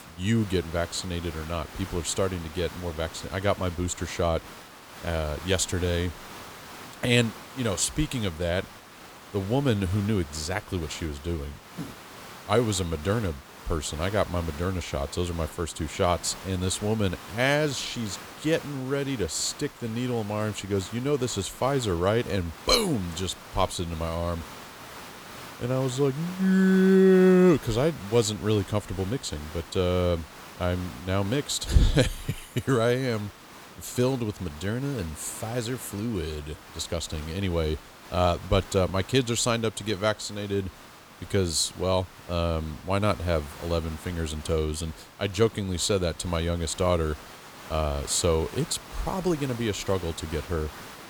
you get vaccinated or not. People are starting to get more vaccinated. I got my booster shot uh, yesterday. And, you know, speaking of that, the woman who knew exactly what she was doing, I was a Moderna person I got my Moderna shots those are my first two shots and this woman as she's getting ready to stick the needle in my arm she goes you know this is Pfizer right and boom just pops it into my arm and I was like because I wasn't really comfortable mixing but uh, I'm now mixed here I am filled with Moderna and Pfizer fluid disgusting anyway uh, but uh, my kids are signed up to get vaccinated because, well, um, why not have 11 fingers and toes? And I jokingly said that to my youngest daughter. Uh, so it's probably going to be a struggle to get her